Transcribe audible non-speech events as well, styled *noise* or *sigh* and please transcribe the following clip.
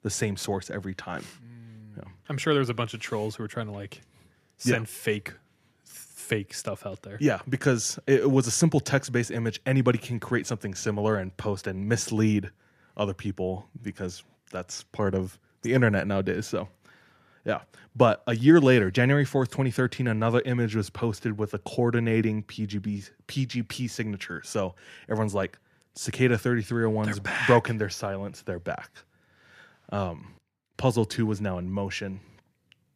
the same source every time. *laughs* Yeah. I'm sure there was a bunch of trolls who were trying to like send yeah. fake, f- fake stuff out there. Yeah, because it was a simple text based image. Anybody can create something similar and post and mislead other people because that's part of the internet nowadays. So, yeah. But a year later, January 4th, 2013, another image was posted with a coordinating PGB, PGP signature. So everyone's like, Cicada 3301's broken their silence. They're back. Um. Puzzle two was now in motion.